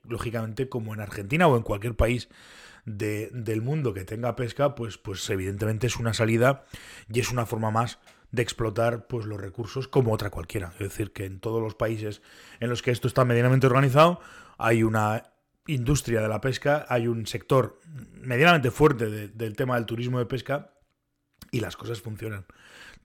lógicamente, como en Argentina o en cualquier país de, del mundo que tenga pesca, pues, pues evidentemente es una salida y es una forma más. De explotar pues los recursos como otra cualquiera. Es decir, que en todos los países en los que esto está medianamente organizado, hay una industria de la pesca, hay un sector medianamente fuerte de, del tema del turismo de pesca, y las cosas funcionan.